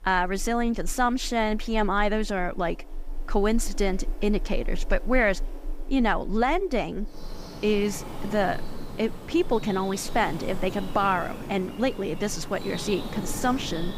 uh, resilient consumption, PMI, those are like. Coincident indicators, but whereas, you know, lending is the it, people can only spend if they can borrow, and lately this is what you're seeing: consumption